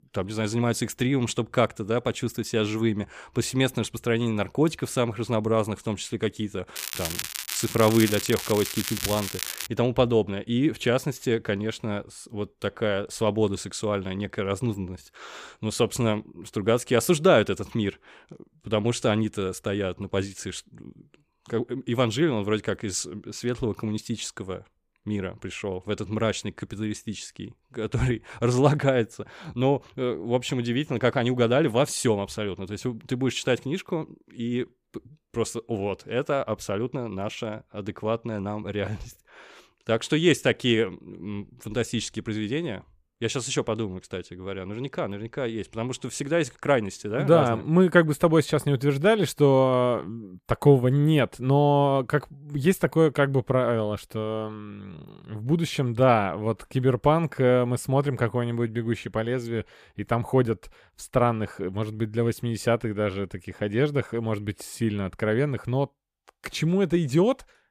там, не знаю, занимаются экстримом, чтобы как-то да, почувствовать себя живыми, повсеместное распространение наркотиков самых разнообразных, в том числе какие-то там цифровые для тех, у кого есть какие-то импланты и тому подобное. И в частности, конечно, вот такая свобода сексуальная некая разнудность ну собственно Стругацкие осуждают этот мир потому что они то стоят на позиции как что... Жилин, он вроде как из светлого коммунистического мира пришел в этот мрачный капиталистический который разлагается но в общем удивительно как они угадали во всем абсолютно то есть ты будешь читать книжку и просто вот это абсолютно наша адекватная нам реальность так что есть такие фантастические произведения. Я сейчас еще подумаю, кстати говоря. Наверняка, наверняка есть. Потому что всегда есть крайности, да? Да, разные? мы как бы с тобой сейчас не утверждали, что такого нет. Но как... есть такое как бы правило, что в будущем, да, вот киберпанк, мы смотрим какой-нибудь бегущий по лезвию, и там ходят в странных, может быть, для 80-х даже таких одеждах, может быть, сильно откровенных. Но к чему это идет?